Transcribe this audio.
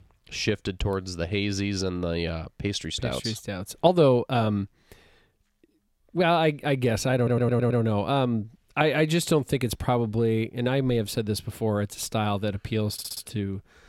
shifted towards the hazies and the, uh, pastry stouts. Pastry stouts. Although, um, well, I I guess. I don't know. Um I, I just don't think it's probably and I may have said this before, it's a style that appeals to